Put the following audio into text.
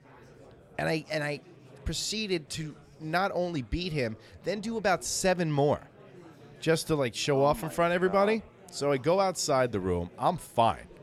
and i and i proceeded to not only beat him then do about seven more just to like show oh off in front of everybody God. so i go outside the room i'm fine